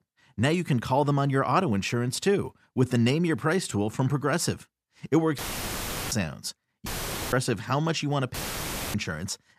Now you can call them on your auto insurance too with the Name Your Price tool from Progressive. It works sounds. You Progressive how much you want to pay insurance,